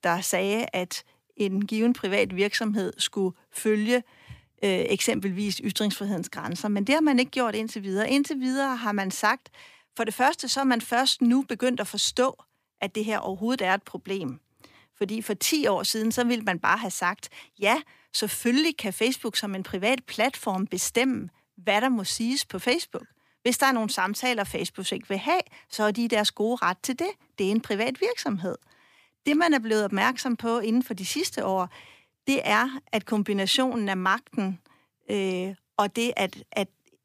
der sagde, at en given privat virksomhed skulle følge Øh, eksempelvis ytringsfrihedens grænser. Men det har man ikke gjort indtil videre. Indtil videre har man sagt, for det første så er man først nu begyndt at forstå, at det her overhovedet er et problem. Fordi for 10 år siden, så ville man bare have sagt, ja, selvfølgelig kan Facebook som en privat platform bestemme, hvad der må siges på Facebook. Hvis der er nogle samtaler, Facebook ikke vil have, så har de deres gode ret til det. Det er en privat virksomhed. Det, man er blevet opmærksom på inden for de sidste år, det er, at kombinationen af magten øh, og det, at, at,